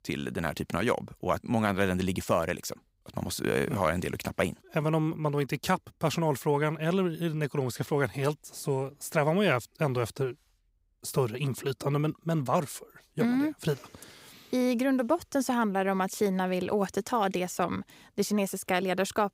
till den här typen av jobb. Och att många andra länder ligger före. Liksom. Att man måste ha en del att knappa in. Även om man då inte är kapp personalfrågan eller den ekonomiska frågan helt så strävar man ju ändå efter större inflytande. Men, men varför gör mm. man det, Frida? I grund och botten så handlar det om att Kina vill återta det som det kinesiska